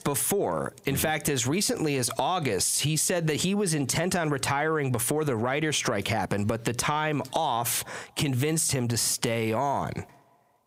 before. In mm-hmm. fact, as recently as August, he said that he was intent on retiring before the writer strike happened, but the time off convinced him to stay on.